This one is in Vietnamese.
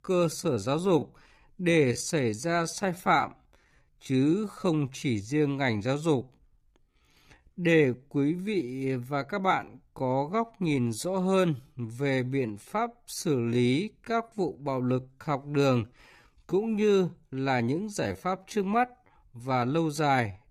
cơ sở giáo dục để xảy ra sai phạm chứ không chỉ riêng ngành giáo dục để quý vị và các bạn có góc nhìn rõ hơn về biện pháp xử lý các vụ bạo lực học đường cũng như là những giải pháp trước mắt và lâu dài